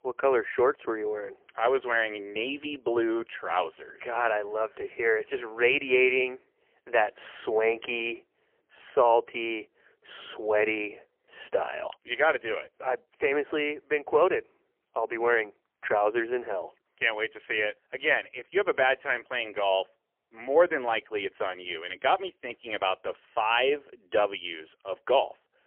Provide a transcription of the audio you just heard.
What color shorts were you wearing? I was wearing navy blue trousers. God, I love to hear it. Just radiating that swanky, salty, sweaty style. You got to do it. I've famously been quoted I'll be wearing trousers in hell. Can't wait to see it. Again, if you have a bad time playing golf, more than likely it's on you. And it got me thinking about the five W's of golf.